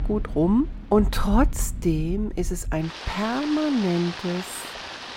gut rum. Und trotzdem ist es ein permanentes